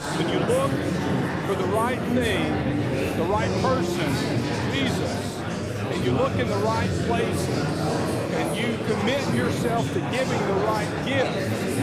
When you look. For the right thing, the right person, Jesus, and you look in the right places and you commit yourself to giving the right gift,